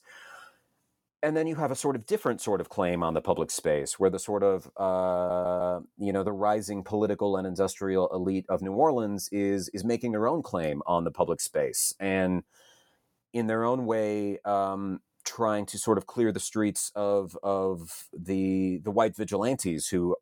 and then you have a sort of different sort of claim on the public space where the sort of uh, you know the rising political and industrial elite of new orleans is is making their own claim on the public space and in their own way um, trying to sort of clear the streets of, of the the white vigilantes who